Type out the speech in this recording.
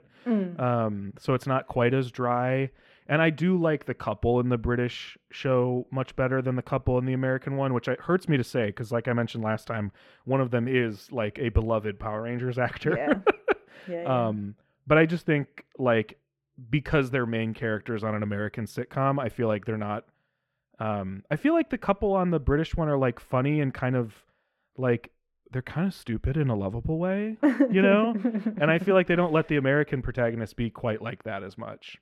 Mm. Um, So it's not quite as dry. And I do like the couple in the British show much better than the couple in the American one, which I, hurts me to say, because like I mentioned last time, one of them is like a beloved Power Rangers actor. Yeah. yeah, um, yeah but i just think like because they're main characters on an american sitcom i feel like they're not um i feel like the couple on the british one are like funny and kind of like they're kind of stupid in a lovable way you know and i feel like they don't let the american protagonist be quite like that as much